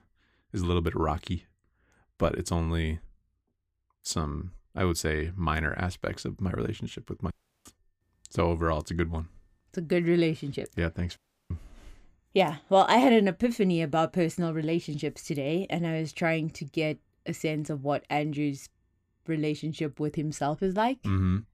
is a little bit rocky, but it's only some, I would say, minor aspects of my relationship with myself. So overall, it's a good one. It's a good relationship. Yeah. Thanks for asking. Yeah, well, I had an epiphany about personal relationships today, and I was trying to get a sense of what Andrew's relationship with himself is like. Mm-hmm.